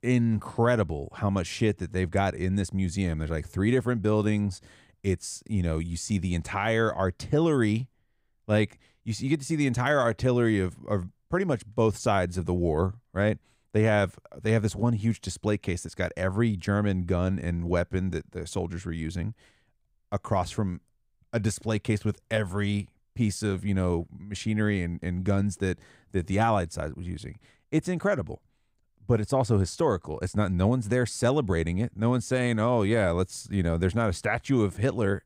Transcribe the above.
incredible how much shit that they've got in this museum there's like three different buildings it's you know you see the entire artillery like you see, you get to see the entire artillery of, of pretty much both sides of the war right they have they have this one huge display case that's got every german gun and weapon that the soldiers were using across from a display case with every piece of you know machinery and, and guns that that the allied side was using it's incredible but it's also historical it's not no one's there celebrating it no one's saying oh yeah let's you know there's not a statue of hitler